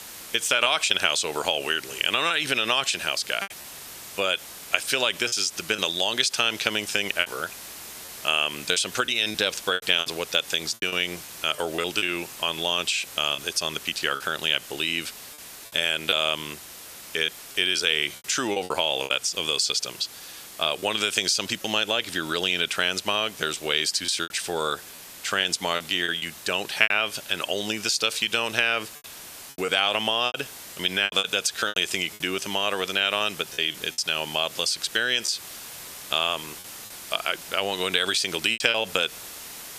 it's that auction house overhaul weirdly, and I'm not even an auction house guy, but I feel like this has been the longest time coming thing ever. Um, there's some pretty in depth breakdowns of what that thing's doing uh, or will do on launch. Um, it's on the PTR currently, I believe, and um, it it is a true overhaul of that of those systems. Uh, one of the things some people might like if you're really into transmog, there's ways to search for transmod gear you don't have and only the stuff you don't have without a mod i mean now that that's currently a thing you can do with a mod or with an add-on but they it's now a modless experience um I, I won't go into every single detail but